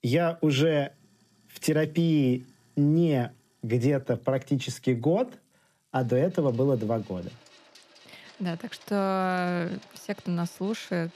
Я уже в терапии не где-то практически год, а до этого было два года. Да, так что все, кто нас